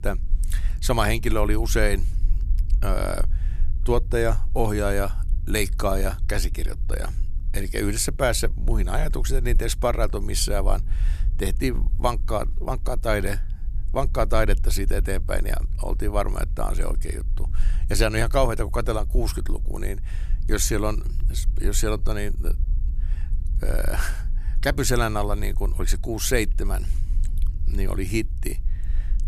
Sama henkilö oli usein, tuottaja, ohjaaja, leikkaaja, käsikirjoittaja. Eli yhdessä päässä muihin ajatuksiin, niin ei ole missään, vaan tehtiin vankkaa, vankkaa, taide, vankkaa, taidetta siitä eteenpäin ja oltiin varma, että tämä on se oikea juttu. Ja se on ihan kauheita, kun katsotaan 60-lukua, niin jos siellä on... Jos siellä on ton, ää, Käpyselän alla, niin kuin, oliko se 6-7, niin oli hitti.